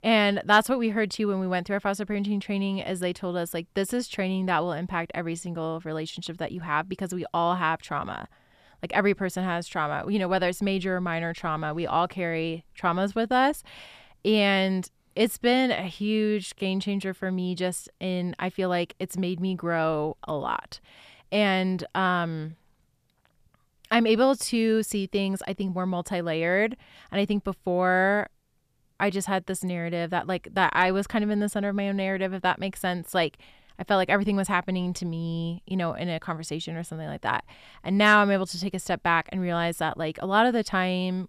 And that's what we heard too when we went through our foster parenting training, is they told us, like, this is training that will impact every single relationship that you have because we all have trauma. Like, every person has trauma, you know, whether it's major or minor trauma, we all carry traumas with us. And it's been a huge game changer for me, just in, I feel like it's made me grow a lot. And, um, i'm able to see things i think more multi-layered and i think before i just had this narrative that like that i was kind of in the center of my own narrative if that makes sense like i felt like everything was happening to me you know in a conversation or something like that and now i'm able to take a step back and realize that like a lot of the time